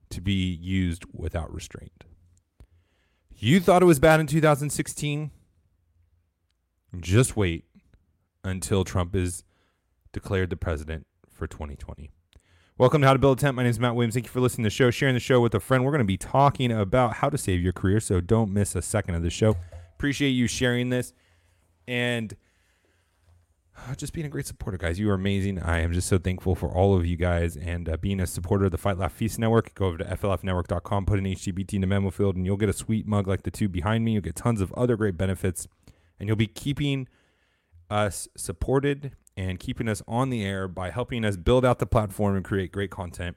to be used without restraint. You thought it was bad in 2016, just wait until Trump is declared the president for 2020. Welcome to How to Build a Tent. My name is Matt Williams. Thank you for listening to the show. Sharing the show with a friend, we're going to be talking about how to save your career. So don't miss a second of the show. Appreciate you sharing this and just being a great supporter, guys. You are amazing. I am just so thankful for all of you guys and uh, being a supporter of the Fight Laugh Feast Network. Go over to FLFNetwork.com, put an HTBT in the memo field, and you'll get a sweet mug like the two behind me. You'll get tons of other great benefits, and you'll be keeping us supported. And keeping us on the air by helping us build out the platform and create great content